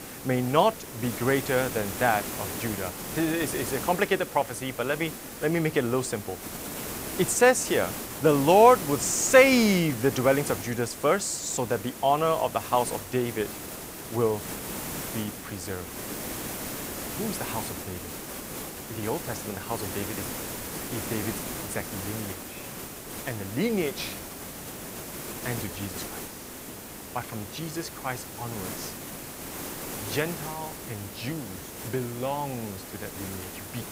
may not be greater than that of Judah. It's, it's a complicated prophecy, but let me, let me make it a little simple. It says here, "The Lord would save the dwellings of Judah first, so that the honor of the house of David will be preserved." Who is the house of David? In the Old Testament, the house of David is, is David's exact lineage. and the lineage. Ends with Jesus Christ, but from Jesus Christ onwards, Gentile and Jews belongs to that lineage